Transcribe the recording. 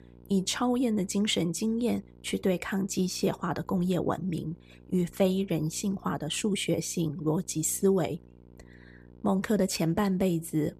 以超验的精神经验去对抗机械化的工业文明与非人性化的数学性逻辑思维。蒙克的前半辈子